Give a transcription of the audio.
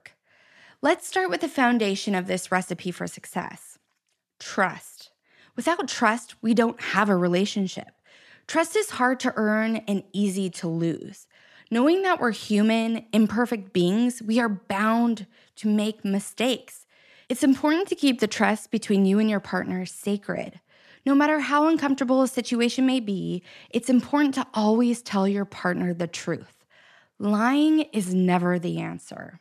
let's start with the foundation of this recipe for success trust Without trust, we don't have a relationship. Trust is hard to earn and easy to lose. Knowing that we're human, imperfect beings, we are bound to make mistakes. It's important to keep the trust between you and your partner sacred. No matter how uncomfortable a situation may be, it's important to always tell your partner the truth. Lying is never the answer.